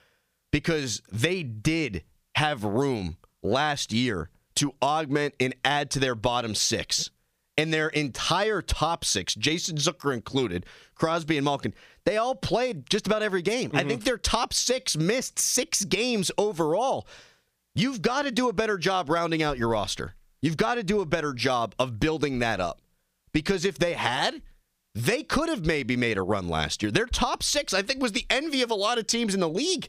because they did have room last year. To augment and add to their bottom six. And their entire top six, Jason Zucker included, Crosby and Malkin, they all played just about every game. Mm-hmm. I think their top six missed six games overall. You've got to do a better job rounding out your roster. You've got to do a better job of building that up. Because if they had, they could have maybe made a run last year. Their top six, I think, was the envy of a lot of teams in the league.